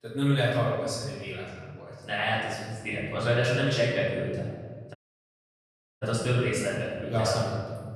Tehát nem lehet arról beszélni, hogy véletlen volt. De hát ez, ez direkt volt. Ráadásul nem is egybe külde. Tehát az több részletbe küldte ja, el. Azt nem